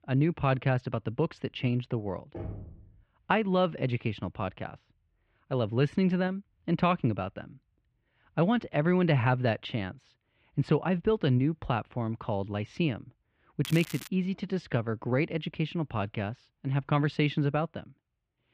a new podcast about the books that changed the world i love educational podcasts i love listening to them and talking about them i want everyone to have that chance and so i've built a new platform called lyceum which makes it easy to discover great educational podcasts and have conversations about them